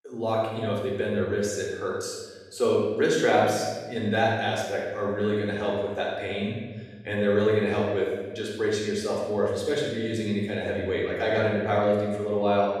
lock, you know, if they bend their wrists, it hurts. So wrist wraps in that aspect are really going to help with that pain. And they're really going to help with just bracing yourself more, especially if you're using any kind of heavy weight. Like I got into powerlifting for a little while,